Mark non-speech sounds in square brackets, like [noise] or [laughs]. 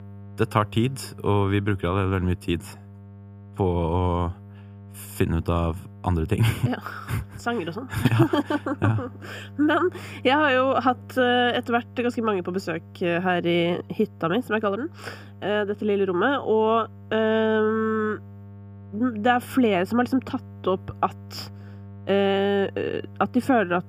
det tar tid, og vi bruker allerede veldig mye tid på å Finne ut av andre ting. [laughs] ja. Sanger og sånn. [laughs] Men jeg har jo hatt etter hvert ganske mange på besøk her i hytta mi, som jeg kaller den. Dette lille rommet. Og um, det er flere som har liksom tatt opp at, uh, at de føler